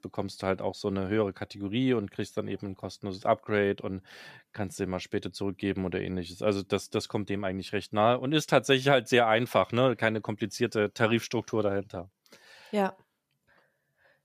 bekommst du halt auch so eine höhere Kategorie und kriegst dann eben ein kostenloses Upgrade und kannst sie mal später zurückgeben oder ähnliches. Also das, das kommt dem eigentlich recht nahe und ist tatsächlich halt sehr einfach. Ne, keine komplizierte Tarifstruktur dahinter. Ja.